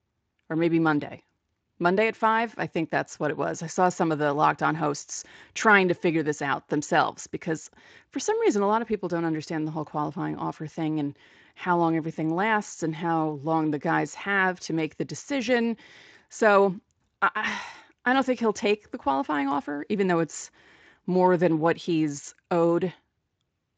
or maybe Monday. Monday at 5, I think that's what it was. I saw some of the locked on hosts trying to figure this out themselves because for some reason a lot of people don't understand the whole qualifying offer thing and how long everything lasts and how long the guys have to make the decision. So, I, I don't think he'll take the qualifying offer even though it's more than what he's owed